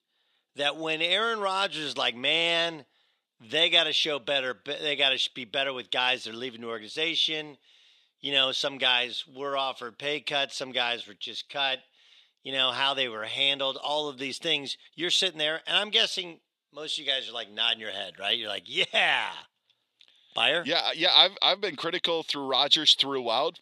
that when Aaron Rodgers is like, man, they got to show better, they got to be better with guys that are leaving the organization. You know, some guys were offered pay cuts, some guys were just cut, you know, how they were handled, all of these things. You're sitting there, and I'm guessing most of you guys are like nodding your head, right? You're like, Yeah. Buyer? Yeah, yeah, I've, I've been critical through Rogers throughout,